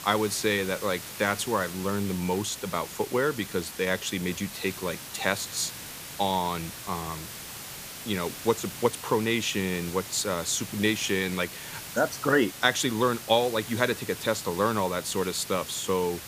I would say that like that's where I learned the most about footwear because they actually made you take like tests on um you know, what's what's pronation? What's uh supination? Like, that's great. Actually, learn all, like, you had to take a test to learn all that sort of stuff. So